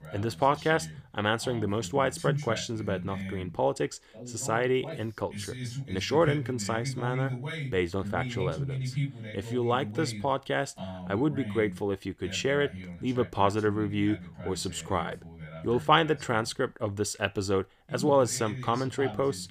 In this podcast, I'm answering the most widespread questions about North Korean politics, society, and culture in a short and concise manner based on factual evidence. If you like this podcast, I would be grateful if you could share it, leave a positive review, or subscribe. You will find the transcript of this episode as well as some commentary posts